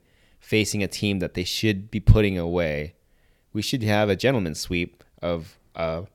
facing a team that they should be putting away we should have a gentleman's sweep of uh,